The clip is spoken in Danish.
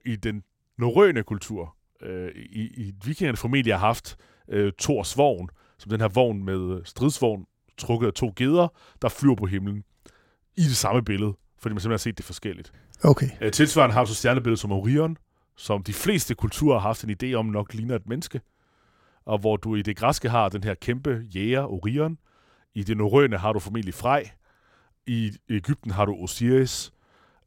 i den norøne kultur uh, I, i vikingernes familie har haft uh, Tors vogn Som den her vogn med stridsvogn Trukket af to geder, Der flyver på himlen I det samme billede Fordi man simpelthen har set det forskelligt okay. uh, Tilsvarende har du så stjernebilledet som Orion Som de fleste kulturer har haft en idé om nok ligner et menneske Og hvor du i det græske har Den her kæmpe jæger Orion I det norøne har du familie Frey I Ægypten har du Osiris